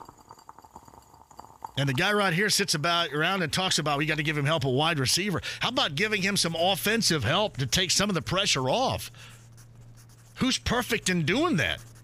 And the guy right here sits about around and talks about we got to give him help a wide receiver. How about giving him some offensive help to take some of the pressure off? Who's perfect in doing that?